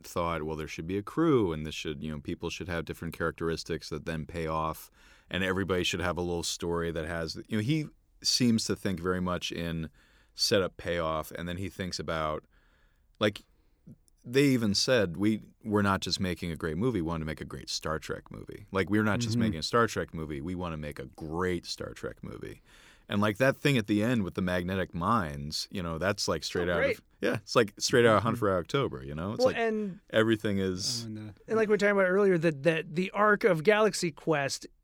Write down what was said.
thought well there should be a crew and this should you know people should have different characteristics that then pay off and everybody should have a little story that has you know he seems to think very much in set up payoff and then he thinks about like they even said we we're not just making a great movie, we wanted to make a great Star Trek movie. Like we're not mm-hmm. just making a Star Trek movie, we want to make a great Star Trek movie. And like that thing at the end with the magnetic minds, you know, that's like straight oh, out great. of Yeah. It's like straight out of Hunter October, you know? It's well, like and everything is oh, no. And like we were talking about earlier, that that the arc of Galaxy Quest